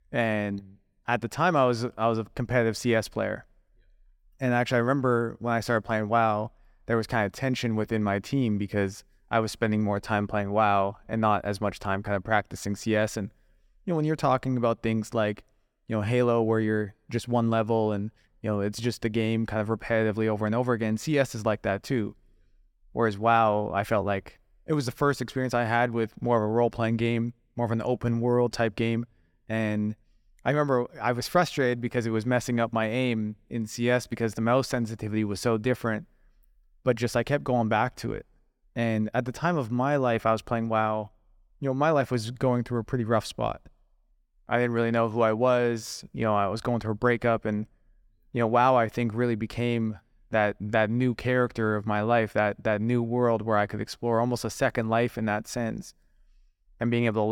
And at the time I was I was a competitive CS player. And actually I remember when I started playing WoW, there was kind of tension within my team because I was spending more time playing WoW and not as much time kind of practicing CS. And you know when you're talking about things like, you know, Halo where you're just one level and you know it's just the game kind of repetitively over and over again, C S is like that too. Whereas, wow, I felt like it was the first experience I had with more of a role playing game, more of an open world type game. And I remember I was frustrated because it was messing up my aim in CS because the mouse sensitivity was so different. But just I kept going back to it. And at the time of my life, I was playing wow. You know, my life was going through a pretty rough spot. I didn't really know who I was. You know, I was going through a breakup. And, you know, wow, I think really became. That, that new character of my life, that that new world where I could explore almost a second life in that sense, and being able to